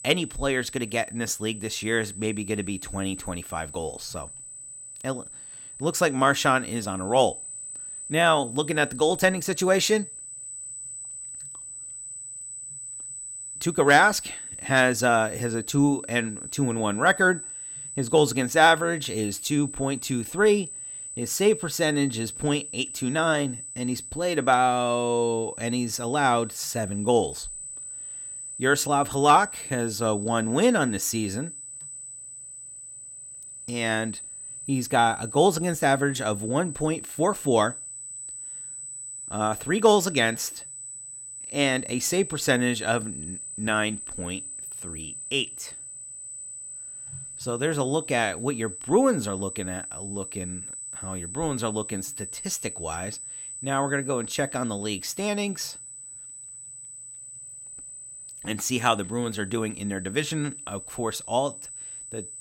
any player's going to get in this league this year is maybe going to be 20, 25 goals. So it looks like Marshawn is on a roll. Now, looking at the goaltending situation, Tuka Rask has, uh, has a two and two and one record. His goals against average is 2.23. His save percentage is .829, and he's played about, and he's allowed seven goals. Yaroslav Halak has a one win on this season. And he's got a goals against average of 1.44, uh, three goals against, and a save percentage of n- 9.38. So there's a look at what your Bruins are looking at, looking how your Bruins are looking statistic-wise. Now we're gonna go and check on the league standings and see how the Bruins are doing in their division. Of course, alt that